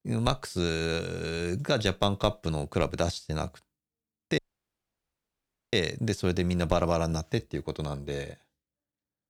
マックスがジャパンカップのクラブ出してなくてでそれでみんなバラバラになってっていうことなんで